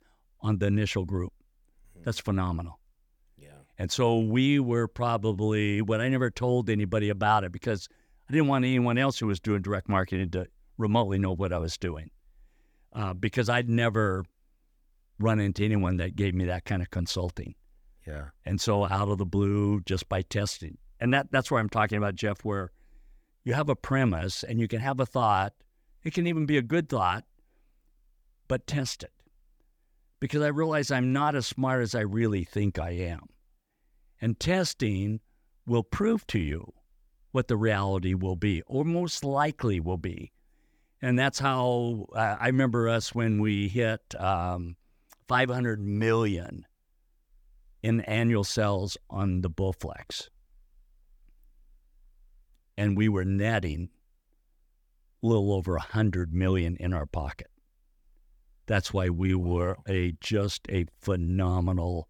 on the initial group. Mm-hmm. That's phenomenal. Yeah. And so we were probably what well, I never told anybody about it because I didn't want anyone else who was doing direct marketing to remotely know what I was doing uh, because I'd never run into anyone that gave me that kind of consulting. Yeah. and so out of the blue, just by testing, and that—that's where I'm talking about, Jeff. Where you have a premise, and you can have a thought; it can even be a good thought. But test it, because I realize I'm not as smart as I really think I am, and testing will prove to you what the reality will be, or most likely will be. And that's how uh, I remember us when we hit um, 500 million. In annual sales on the BoFlex. And we were netting a little over a hundred million in our pocket. That's why we were a just a phenomenal